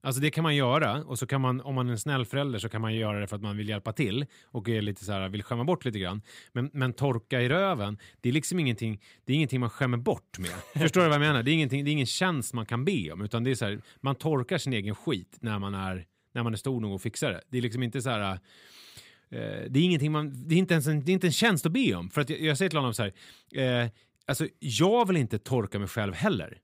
Alltså det kan man göra och så kan man, om man är en snäll förälder, så kan man göra det för att man vill hjälpa till och är lite så här, vill skämma bort lite grann. Men, men torka i röven, det är liksom ingenting, det är ingenting man skämmer bort med. Förstår du vad jag menar? Det är ingenting, det är ingen tjänst man kan be om, utan det är så här man torkar sin egen skit när man är, när man är stor nog att fixa det. Det är liksom inte så här. Det är ingenting man, det är inte ens en, det är inte en tjänst att be om. För att jag, jag säger till honom såhär, eh, alltså jag vill inte torka mig själv heller.